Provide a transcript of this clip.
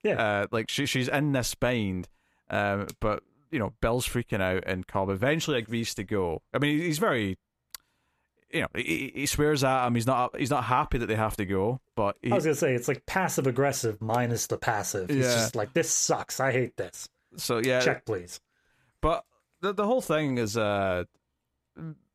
yeah uh, like she, she's in this bind um but you know Bell's freaking out and cobb eventually agrees to go i mean he's very you know, he, he swears at him. He's not he's not happy that they have to go. But he, I was gonna say it's like passive aggressive minus the passive. Yeah. He's just like, this sucks. I hate this. So yeah, check please. But the the whole thing is, uh,